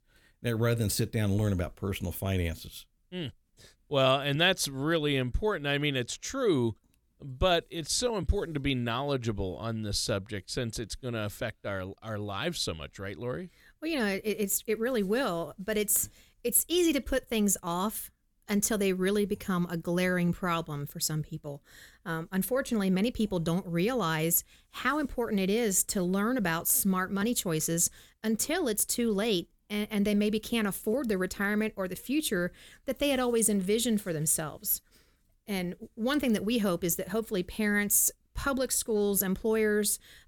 that rather than sit down and learn about personal finances mm. well and that's really important i mean it's true but it's so important to be knowledgeable on this subject since it's going to affect our, our lives so much, right, Lori? Well, you know, it, it's it really will, but it's it's easy to put things off until they really become a glaring problem for some people. Um, unfortunately, many people don't realize how important it is to learn about smart money choices until it's too late and, and they maybe can't afford the retirement or the future that they had always envisioned for themselves. And one thing that we hope is that hopefully parents, public schools, employers,